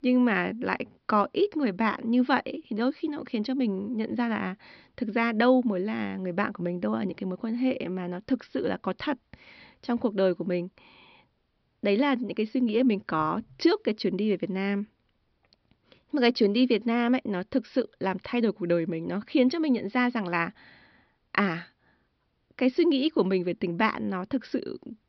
Nhưng mà lại có ít người bạn như vậy Thì đôi khi nó cũng khiến cho mình nhận ra là Thực ra đâu mới là người bạn của mình Đâu ở những cái mối quan hệ mà nó thực sự là có thật Trong cuộc đời của mình Đấy là những cái suy nghĩ mình có trước cái chuyến đi về Việt Nam nhưng Mà cái chuyến đi Việt Nam ấy Nó thực sự làm thay đổi cuộc đời của mình Nó khiến cho mình nhận ra rằng là À Cái suy nghĩ của mình về tình bạn Nó thực sự